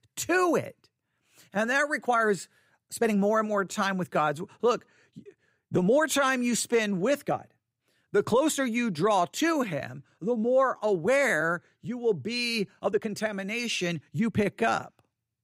to it and that requires spending more and more time with god look the more time you spend with god the closer you draw to him the more aware you will be of the contamination you pick up